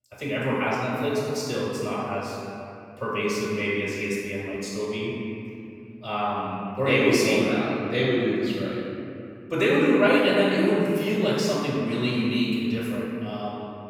I think everyone has Netflix, but still it's not as pervasive, maybe as ESPN might still be um or they ABC. would blow it out they would do this right but they would do it right and then it would feel like something really unique and different um